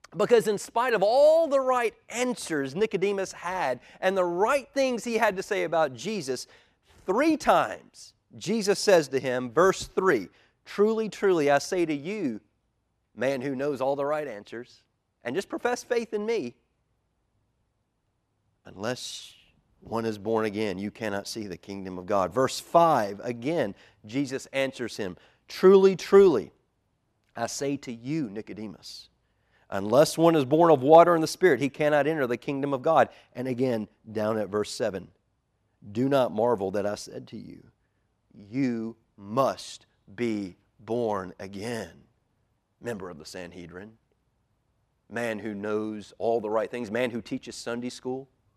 Because, in spite of all the right answers Nicodemus had and the right things he had to say about Jesus, three times Jesus says to him, verse three Truly, truly, I say to you, man who knows all the right answers, and just profess faith in me. Unless one is born again, you cannot see the kingdom of God. Verse 5, again, Jesus answers him Truly, truly, I say to you, Nicodemus, unless one is born of water and the Spirit, he cannot enter the kingdom of God. And again, down at verse 7, do not marvel that I said to you, You must be born again. Member of the Sanhedrin, man who knows all the right things, man who teaches Sunday school.